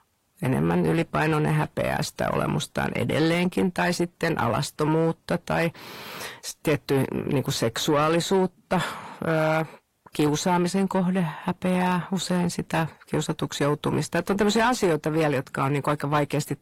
Enemmän ylipainon ja häpeää sitä olemustaan edelleenkin tai sitten alastomuutta tai tietty niin seksuaalisuutta. Öö kiusaamisen kohde häpeää usein sitä kiusatuksi joutumista. Että on tämmöisiä asioita vielä, jotka on niin kuin aika vaikeasti